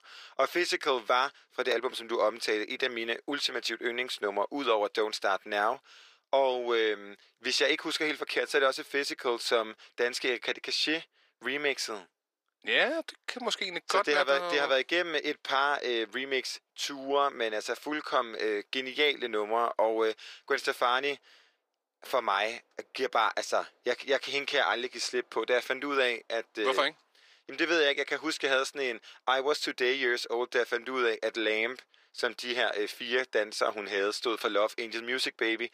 Og Physical var fra det album, som du omtalte, i af mine ultimative yndlingsnumre, ud over Don't Start Now. Og øhm, hvis jeg ikke husker helt forkert, så er det også Physical som dansk k- k- k- remixet. Ja, det kan måske ikke godt det det være. Det har været igennem et par øh, remix-ture, men altså fuldkommen øh, geniale numre. Og øh, Gwen Stefani, for mig, giver bare. Altså, jeg, jeg, jeg hende kan hende aldrig give slip på. Da jeg fandt ud af, at. Øh, Hvorfor ikke? Jamen, det ved jeg ikke. Jeg kan huske, at jeg havde sådan en I Was Today Years Old, da jeg fandt ud af, at Lamp som de her øh, fire dansere, hun havde, stod for Love, Angel, Music, Baby,